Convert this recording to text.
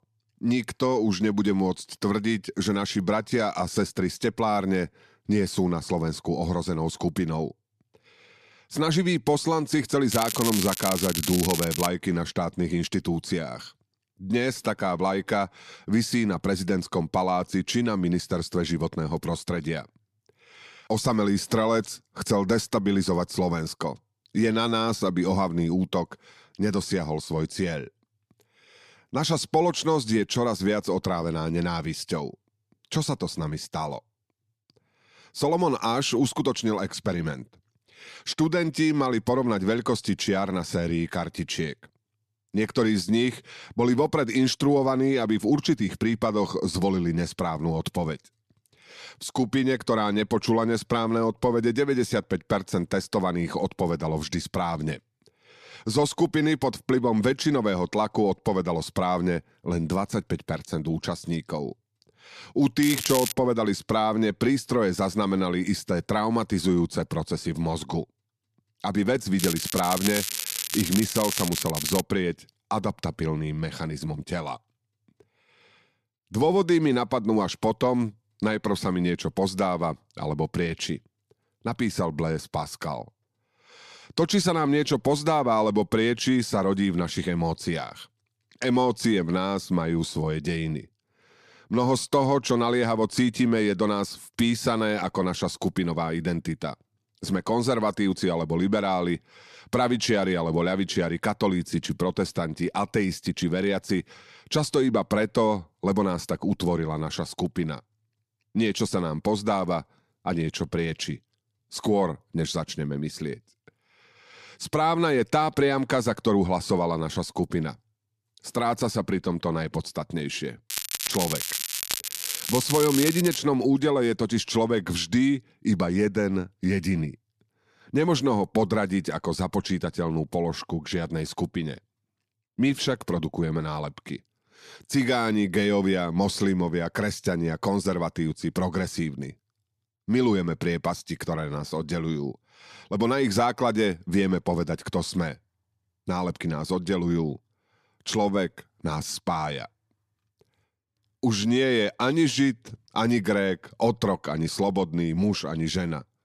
Nikto už nebude môcť tvrdiť, že naši bratia a sestry z teplárne nie sú na Slovensku ohrozenou skupinou. Snaživí poslanci chceli zákonom zakázať dúhové vlajky na štátnych inštitúciách. Dnes taká vlajka vysí na prezidentskom paláci či na ministerstve životného prostredia. Osamelý strelec chcel destabilizovať Slovensko. Je na nás, aby ohavný útok nedosiahol svoj cieľ. Naša spoločnosť je čoraz viac otrávená nenávisťou. Čo sa to s nami stalo? Solomon Ash uskutočnil experiment. Študenti mali porovnať veľkosti čiar na sérii kartičiek. Niektorí z nich boli vopred inštruovaní, aby v určitých prípadoch zvolili nesprávnu odpoveď. V skupine, ktorá nepočula nesprávne odpovede, 95% testovaných odpovedalo vždy správne. Zo skupiny pod vplyvom väčšinového tlaku odpovedalo správne len 25% účastníkov. U tých, čo odpovedali správne, prístroje zaznamenali isté traumatizujúce procesy v mozgu. Aby vec videli správne, ich mysel sa musela vzoprieť adaptabilným mechanizmom tela. Dôvody mi napadnú až potom, Najprv sa mi niečo pozdáva alebo prieči. Napísal Blaise Pascal. To, či sa nám niečo pozdáva alebo prieči, sa rodí v našich emóciách. Emócie v nás majú svoje dejiny. Mnoho z toho, čo naliehavo cítime, je do nás vpísané ako naša skupinová identita. Sme konzervatívci alebo liberáli, pravičiari alebo ľavičiari, katolíci či protestanti, ateisti či veriaci, často iba preto, lebo nás tak utvorila naša skupina. Niečo sa nám pozdáva a niečo prieči. Skôr, než začneme myslieť. Správna je tá priamka, za ktorú hlasovala naša skupina. Stráca sa pri tomto najpodstatnejšie. Človek. Vo svojom jedinečnom údele je totiž človek vždy iba jeden jediný. Nemožno ho podradiť ako započítateľnú položku k žiadnej skupine. My však produkujeme nálepky. Cigáni, gejovia, moslimovia, kresťania, konzervatívci, progresívni. Milujeme priepasti, ktoré nás oddelujú. Lebo na ich základe vieme povedať, kto sme. Nálepky nás oddelujú. Človek nás spája. Už nie je ani Žid, ani Grék, otrok, ani slobodný, muž, ani žena.